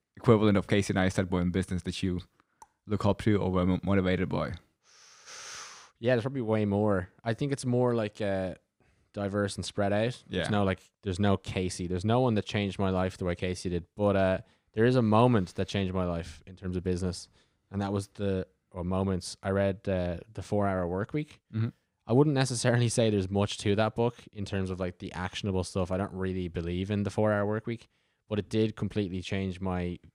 equivalent of Casey and I said boy in business that you look up to or were motivated by? Yeah, there's probably way more. I think it's more like uh, diverse and spread out. Yeah. There's no like, there's no Casey. There's no one that changed my life the way Casey did. But uh, there is a moment that changed my life in terms of business. And that was the, or moments I read uh, the four hour work week. Mm-hmm. I wouldn't necessarily say there's much to that book in terms of like the actionable stuff. I don't really believe in the four hour work week, but it did completely change my